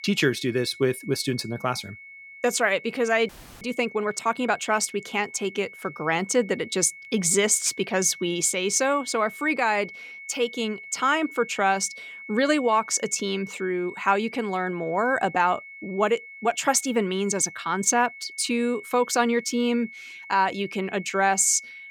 teachers do this with with students in their classroom that's right because I do think when we're talking about trust we can't take it for granted that it just exists because we say so so our free guide taking time for trust really walks a team through how you can learn more about what it what trust even means as a concept to folks on your team uh, you can address